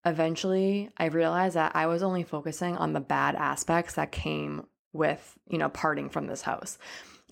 eventually I realized that I was only focusing on the bad aspects that came with, you know, parting from this house.